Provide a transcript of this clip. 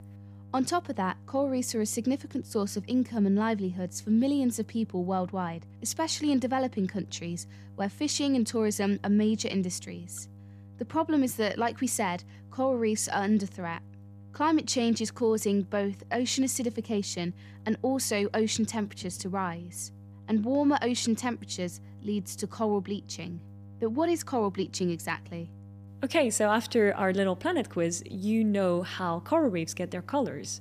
on top of that coral reefs are a significant source of income and livelihoods for millions of people worldwide especially in developing countries where fishing and tourism are major industries the problem is that like we said coral reefs are under threat climate change is causing both ocean acidification and also ocean temperatures to rise and warmer ocean temperatures leads to coral bleaching but what is coral bleaching exactly Okay, so after our little planet quiz, you know how coral reefs get their colors.